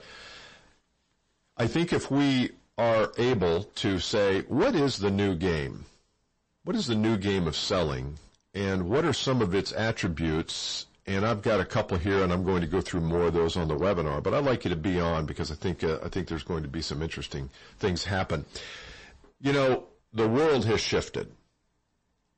I think if we are able to say, what is the new game? What is the new game of selling and what are some of its attributes and I've got a couple here, and I'm going to go through more of those on the webinar. But I'd like you to be on because I think, uh, I think there's going to be some interesting things happen. You know, the world has shifted.